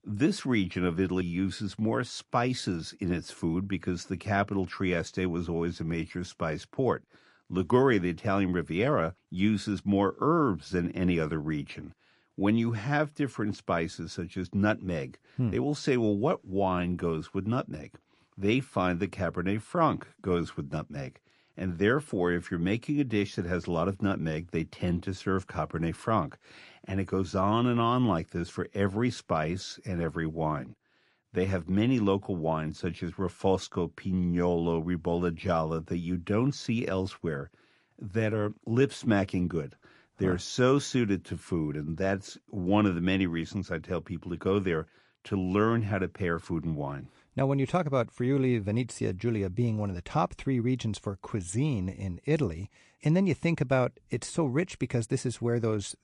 this region of italy uses more spices in its food because the capital trieste was always a major spice port liguria the italian riviera uses more herbs than any other region when you have different spices such as nutmeg hmm. they will say well what wine goes with nutmeg they find the cabernet franc goes with nutmeg and therefore, if you're making a dish that has a lot of nutmeg, they tend to serve Cabernet Franc. And it goes on and on like this for every spice and every wine. They have many local wines such as Rafosco, Pignolo, Ribolla, Gialla that you don't see elsewhere that are lip smacking good. They're huh. so suited to food. And that's one of the many reasons I tell people to go there to learn how to pair food and wine. Now when you talk about Friuli Venezia Giulia being one of the top 3 regions for cuisine in Italy and then you think about it's so rich because this is where those